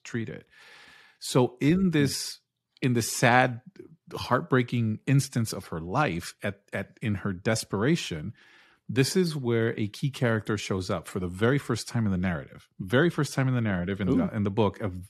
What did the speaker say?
treat it. So, in that's this, cool. in the sad, heartbreaking instance of her life, at at in her desperation. This is where a key character shows up for the very first time in the narrative, very first time in the narrative in, the, in the book. A,